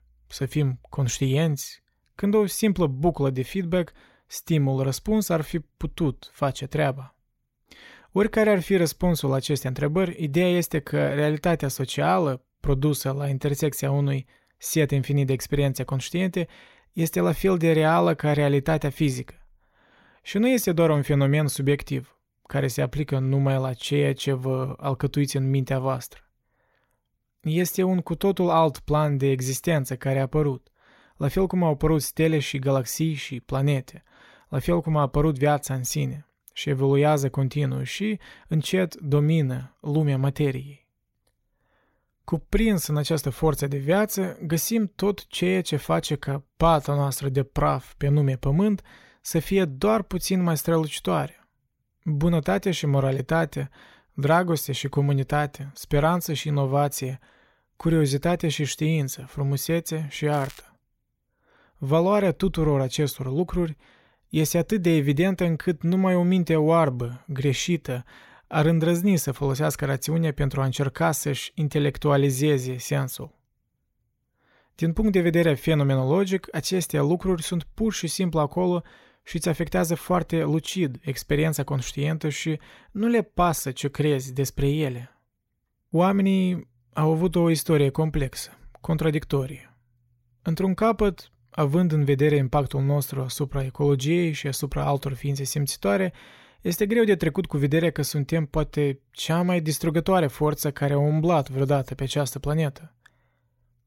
să fim conștienți când o simplă buclă de feedback, stimul-răspuns ar fi putut face treaba? Oricare ar fi răspunsul acestei întrebări, ideea este că realitatea socială produsă la intersecția unui set infinit de experiențe conștiente este la fel de reală ca realitatea fizică. Și nu este doar un fenomen subiectiv, care se aplică numai la ceea ce vă alcătuiți în mintea voastră. Este un cu totul alt plan de existență care a apărut, la fel cum au apărut stele și galaxii și planete, la fel cum a apărut viața în sine și evoluează continuu și încet domină lumea materiei. Cuprins în această forță de viață, găsim tot ceea ce face ca pata noastră de praf pe nume Pământ să fie doar puțin mai strălucitoare bunătate și moralitate, dragoste și comunitate, speranță și inovație, curiozitate și știință, frumusețe și artă. Valoarea tuturor acestor lucruri este atât de evidentă încât numai o minte oarbă, greșită, ar îndrăzni să folosească rațiunea pentru a încerca să-și intelectualizeze sensul. Din punct de vedere fenomenologic, aceste lucruri sunt pur și simplu acolo și îți afectează foarte lucid experiența conștientă și nu le pasă ce crezi despre ele. Oamenii au avut o istorie complexă, contradictorie. Într-un capăt, având în vedere impactul nostru asupra ecologiei și asupra altor ființe simțitoare, este greu de trecut cu vedere că suntem poate cea mai distrugătoare forță care a umblat vreodată pe această planetă.